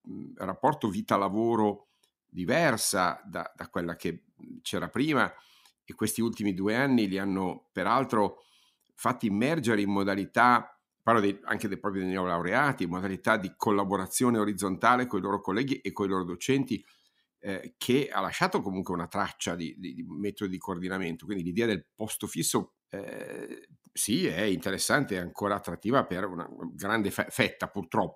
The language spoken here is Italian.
rapporto vita-lavoro. Diversa da, da quella che c'era prima, e questi ultimi due anni li hanno peraltro fatti immergere in modalità, parlo anche dei propri neo laureati, in modalità di collaborazione orizzontale con i loro colleghi e con i loro docenti, eh, che ha lasciato comunque una traccia di, di metodi di coordinamento, quindi l'idea del posto fisso. Eh, sì è interessante è ancora attrattiva per una grande fetta